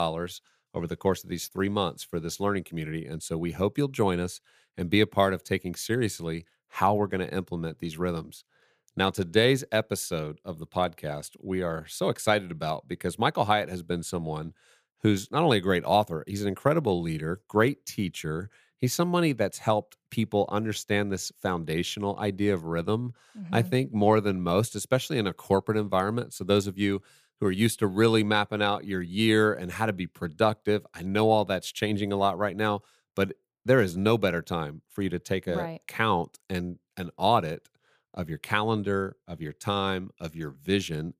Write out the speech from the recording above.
$97 over the course of these three months for this learning community, and so we hope you'll join us and be a part of taking seriously how we're going to implement these rhythms. Now, today's episode of the podcast, we are so excited about because Michael Hyatt has been someone... Who's not only a great author, he's an incredible leader, great teacher. He's somebody that's helped people understand this foundational idea of rhythm, mm-hmm. I think, more than most, especially in a corporate environment. So, those of you who are used to really mapping out your year and how to be productive, I know all that's changing a lot right now, but there is no better time for you to take a right. count and an audit of your calendar, of your time, of your vision.